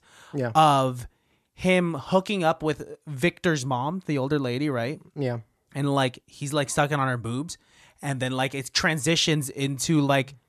yeah. of him hooking up with victor's mom the older lady right yeah and like he's like sucking on her boobs and then, like it transitions into like